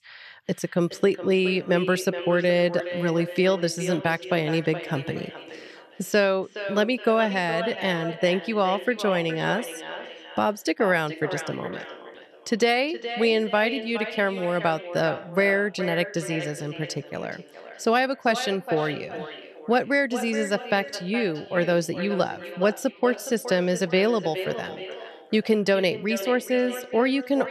It's a completely member-supported really field. This isn't backed by any big company. So let me go ahead and thank you all for joining us. Bob, stick around for just a moment. Today, we invited you to care more about the rare genetic diseases in particular. So, I have a question for you What rare diseases affect you or those that you love? What support system is available for them? You can donate resources, or you can